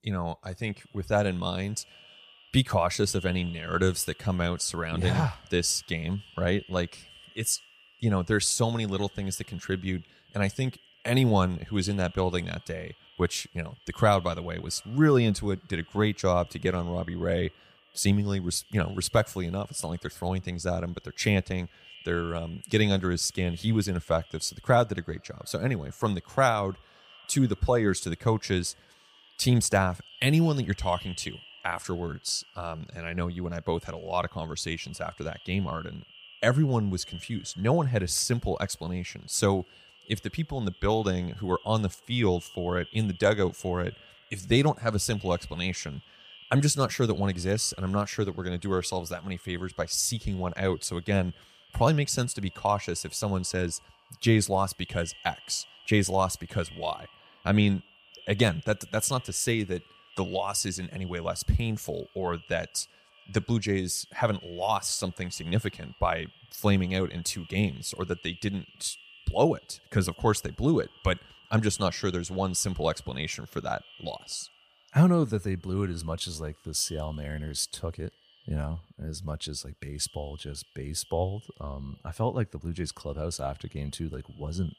you know i think with that in mind be cautious of any narratives that come out surrounding yeah. this game right like it's you know there's so many little things that contribute and i think Anyone who was in that building that day, which, you know, the crowd, by the way, was really into it, did a great job to get on Robbie Ray, seemingly, res- you know, respectfully enough. It's not like they're throwing things at him, but they're chanting, they're um, getting under his skin. He was ineffective. So the crowd did a great job. So, anyway, from the crowd to the players, to the coaches, team staff, anyone that you're talking to afterwards, um, and I know you and I both had a lot of conversations after that game, Arden, everyone was confused. No one had a simple explanation. So, if the people in the building who are on the field for it, in the dugout for it, if they don't have a simple explanation, I'm just not sure that one exists and I'm not sure that we're gonna do ourselves that many favors by seeking one out. So again, probably makes sense to be cautious if someone says Jay's lost because X, Jay's lost because Y. I mean, again, that that's not to say that the loss is in any way less painful or that the Blue Jays haven't lost something significant by flaming out in two games or that they didn't blow it because of course they blew it, but I'm just not sure there's one simple explanation for that loss. I don't know that they blew it as much as like the Seattle Mariners took it, you know, as much as like baseball just baseballed. Um I felt like the Blue Jays clubhouse after game two like wasn't